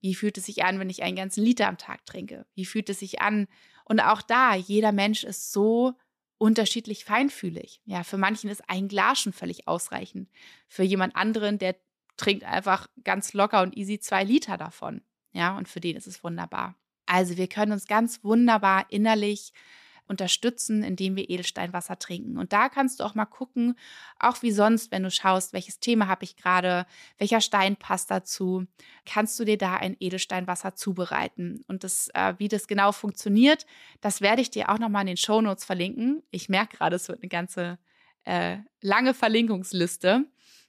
Wie fühlt es sich an, wenn ich einen ganzen Liter am Tag trinke? Wie fühlt es sich an? Und auch da jeder Mensch ist so unterschiedlich feinfühlig. Ja, für manchen ist ein Glas schon völlig ausreichend. Für jemand anderen, der trinkt einfach ganz locker und easy zwei Liter davon. Ja, und für den ist es wunderbar. Also wir können uns ganz wunderbar innerlich unterstützen, indem wir Edelsteinwasser trinken. Und da kannst du auch mal gucken, auch wie sonst, wenn du schaust, welches Thema habe ich gerade, welcher Stein passt dazu, kannst du dir da ein Edelsteinwasser zubereiten. Und das, wie das genau funktioniert, das werde ich dir auch noch mal in den Shownotes verlinken. Ich merke gerade, es wird eine ganze äh, lange Verlinkungsliste.